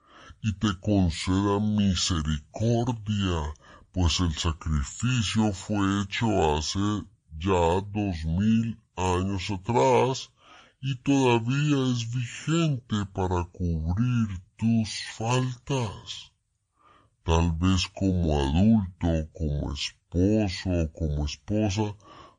y te conceda misericordia, pues el sacrificio fue hecho hace ya dos mil años atrás y todavía es vigente para cubrir tus faltas. Tal vez como adulto, como esposo o como esposa,